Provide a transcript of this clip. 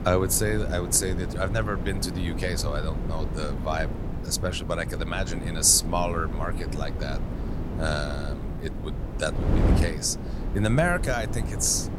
I would say I would say that I've never been to the UK, so I don't know the vibe especially, but I could imagine in a smaller market like that, um, it would that would be the case. In America, I think it's